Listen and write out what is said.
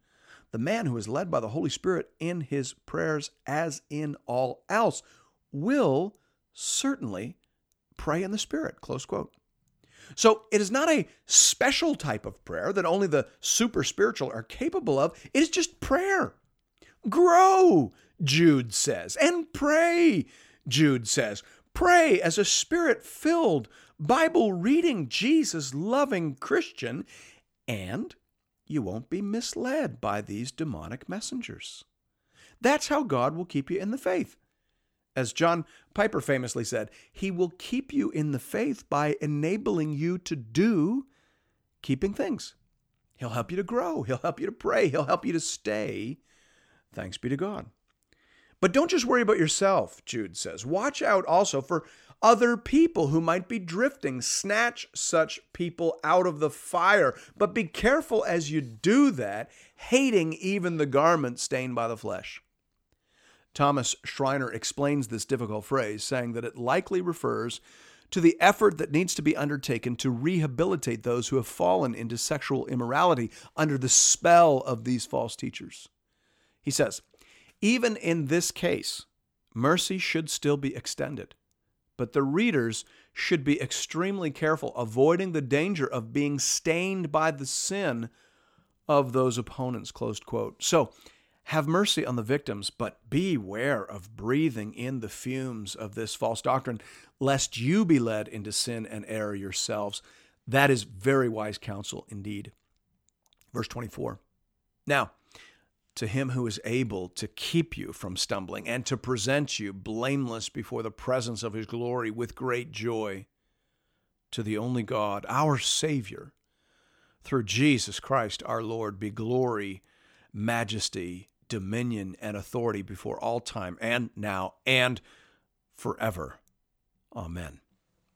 the man who is led by the holy spirit in his prayers as in all else will certainly pray in the spirit close quote. so it is not a special type of prayer that only the super spiritual are capable of it is just prayer grow jude says and pray jude says Pray as a spirit filled, Bible reading, Jesus loving Christian, and you won't be misled by these demonic messengers. That's how God will keep you in the faith. As John Piper famously said, He will keep you in the faith by enabling you to do keeping things. He'll help you to grow. He'll help you to pray. He'll help you to stay. Thanks be to God. But don't just worry about yourself, Jude says. Watch out also for other people who might be drifting. Snatch such people out of the fire, but be careful as you do that, hating even the garment stained by the flesh. Thomas Schreiner explains this difficult phrase, saying that it likely refers to the effort that needs to be undertaken to rehabilitate those who have fallen into sexual immorality under the spell of these false teachers. He says, even in this case, mercy should still be extended, but the readers should be extremely careful avoiding the danger of being stained by the sin of those opponents closed quote. So have mercy on the victims but beware of breathing in the fumes of this false doctrine, lest you be led into sin and error yourselves. That is very wise counsel indeed verse 24. now, to him who is able to keep you from stumbling and to present you blameless before the presence of his glory with great joy to the only God, our Savior, through Jesus Christ our Lord, be glory, majesty, dominion, and authority before all time and now and forever. Amen.